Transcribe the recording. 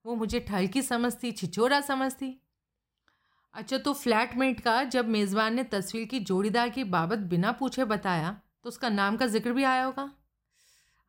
वो मुझे ठलकी समझती छिछोरा समझती अच्छा तो फ्लैटमेट का जब मेज़बान ने तस्वीर की जोड़ीदार की बाबत बिना पूछे बताया तो उसका नाम का ज़िक्र भी आया होगा